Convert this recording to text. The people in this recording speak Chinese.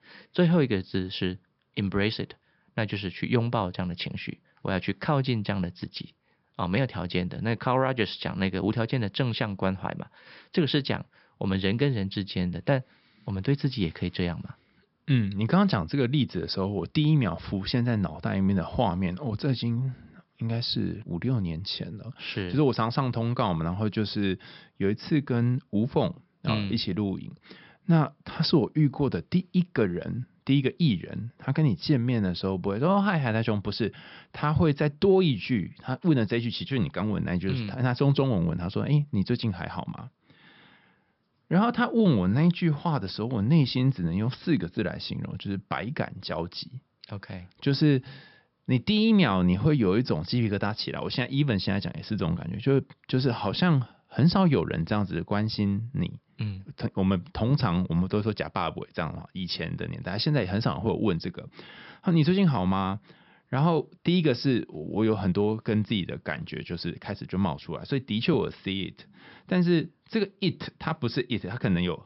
。最后一个字是。Embrace it，那就是去拥抱这样的情绪。我要去靠近这样的自己哦，没有条件的。那 Carl Rogers 讲那个无条件的正向关怀嘛，这个是讲我们人跟人之间的，但我们对自己也可以这样嘛。嗯，你刚刚讲这个例子的时候，我第一秒浮现在脑袋里面的画面，哦，这已经应该是五六年前了。是，就是我常上通告嘛，然后就是有一次跟吴凤啊一起露营、嗯，那他是我遇过的第一个人。第一个艺人，他跟你见面的时候不会说嗨，海獭熊不是，他会再多一句，他问了这一句，其实就是你刚问那句，是、嗯、他中中文问他说：“哎、欸，你最近还好吗？”然后他问我那句话的时候，我内心只能用四个字来形容，就是百感交集。OK，就是你第一秒你会有一种鸡皮疙瘩起来。我现在 even 现在讲也是这种感觉，就是就是好像很少有人这样子关心你。嗯，同我们通常我们都说假爸爸这样以前的年代，现在也很少会有问这个。好，你最近好吗？然后第一个是我有很多跟自己的感觉，就是开始就冒出来，所以的确我 see it，但是这个 it 它不是 it，它可能有